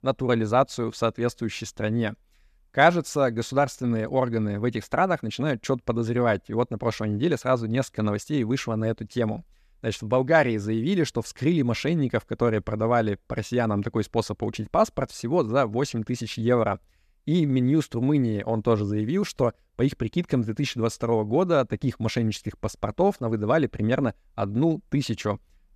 натурализацию в соответствующей стране. Кажется, государственные органы в этих странах начинают что-то подозревать. И вот на прошлой неделе сразу несколько новостей вышло на эту тему. Значит, в Болгарии заявили, что вскрыли мошенников, которые продавали по россиянам такой способ получить паспорт, всего за 8 тысяч евро. И Минюст Румынии, он тоже заявил, что по их прикидкам 2022 года таких мошеннических паспортов на выдавали примерно одну тысячу.